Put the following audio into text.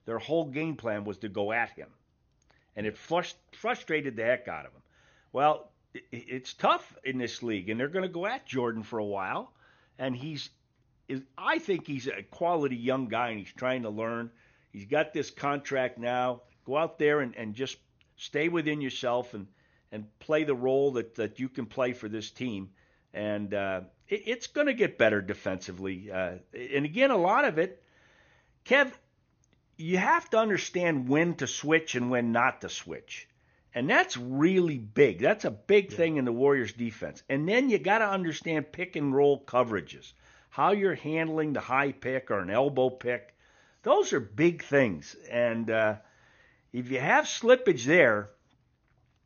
Their whole game plan was to go at him, and it frust- frustrated the heck out of them. Well, it- it's tough in this league, and they're gonna go at Jordan for a while. And he's, is, I think he's a quality young guy, and he's trying to learn. He's got this contract now. Go out there and and just stay within yourself and. And play the role that, that you can play for this team. And uh, it, it's going to get better defensively. Uh, and again, a lot of it, Kev, you have to understand when to switch and when not to switch. And that's really big. That's a big yeah. thing in the Warriors defense. And then you got to understand pick and roll coverages, how you're handling the high pick or an elbow pick. Those are big things. And uh, if you have slippage there,